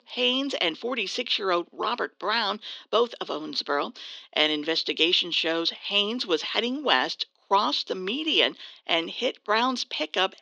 Haynes and 46-year-old Robert Brown, both of Owensboro. An investigation shows Haynes was heading west, crossed the median, and hit Brown's pickup